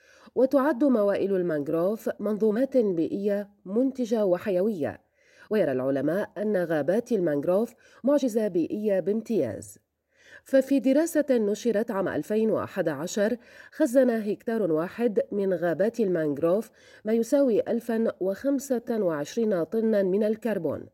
وتعد موائل المانجروف منظومات بيئية منتجة وحيوية، ويرى العلماء أن غابات المانجروف معجزة بيئية بامتياز. ففي دراسه نشرت عام 2011 خزن هكتار واحد من غابات المانغروف ما يساوي 1025 طنا من الكربون